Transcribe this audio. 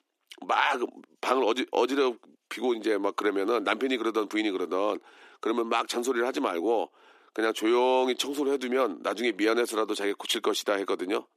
막 방을 어지럽히고 이제 막 그러면은 남편이 그러든 부인이 그러든 그러면 막 잔소리를 하지 말고 그냥 조용히 청소를 해두면 나중에 미안해서라도 자기가 고칠 것이다 했거든요